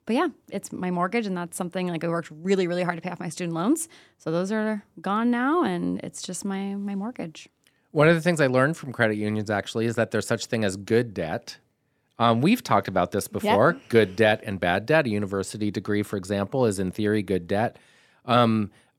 but yeah it's my mortgage and that's something like i worked really really hard to pay off my student loans so those are gone now and it's just my my mortgage one of the things i learned from credit unions actually is that there's such thing as good debt um, we've talked about this before yeah. good debt and bad debt. A university degree, for example, is in theory good debt. Um,